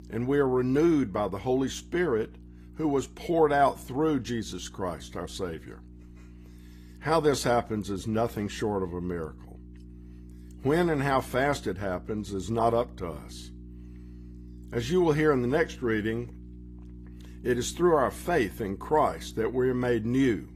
and we are renewed by the Holy Spirit who was poured out through Jesus Christ our Savior. How this happens is nothing short of a miracle. When and how fast it happens is not up to us. As you will hear in the next reading, it is through our faith in Christ that we are made new.